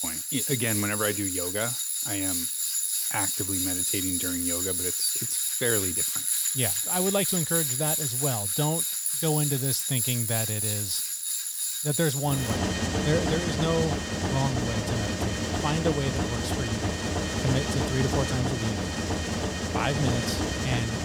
again whenever i do yoga i am actively meditating during yoga but it's it's fairly different. Yeah, I would like to encourage that as well. Don't go into this thinking that it is that there's one way. There there is no wrong way to meditate. Find a way that works for you, commit to 3 to 4 times a week, 5 minutes, and